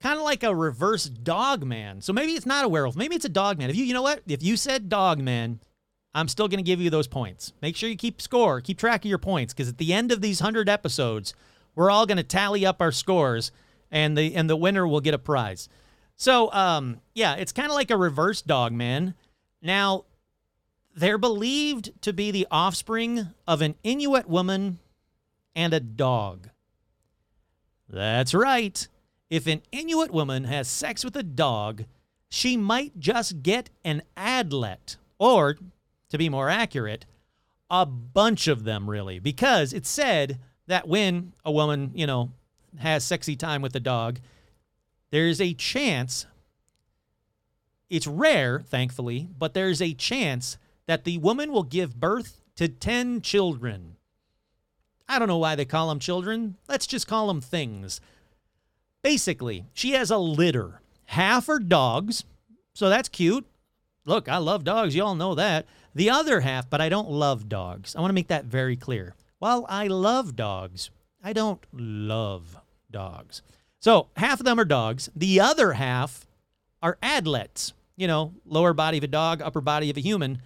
Kind of like a reverse dogman. So maybe it's not a werewolf, maybe it's a dogman. If you, you know what? If you said dogman, I'm still going to give you those points. Make sure you keep score, keep track of your points because at the end of these 100 episodes, we're all going to tally up our scores. And the and the winner will get a prize. so um yeah it's kind of like a reverse dog man. now, they're believed to be the offspring of an Inuit woman and a dog. That's right if an Inuit woman has sex with a dog, she might just get an adlet or to be more accurate, a bunch of them really because it's said that when a woman, you know, has sexy time with the dog. there's a chance. it's rare, thankfully, but there's a chance that the woman will give birth to ten children. i don't know why they call them children. let's just call them things. basically, she has a litter. half are dogs. so that's cute. look, i love dogs. you all know that. the other half, but i don't love dogs. i want to make that very clear. while i love dogs, i don't love. Dogs. So half of them are dogs. The other half are adlets. You know, lower body of a dog, upper body of a human.